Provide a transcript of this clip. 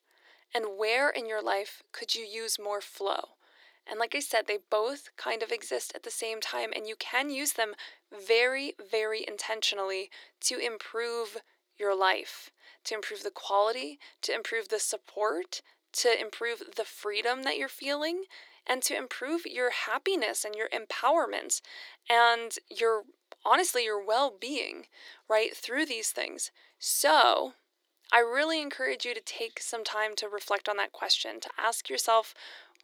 and where in your life could you use more flow? And like I said, they both kind of exist at the same time and you can use them very, very intentionally to improve your life, to improve the quality, to improve the support, to improve the freedom that you're feeling, and to improve your happiness and your empowerment and your. Honestly, your well being, right, through these things. So, I really encourage you to take some time to reflect on that question, to ask yourself,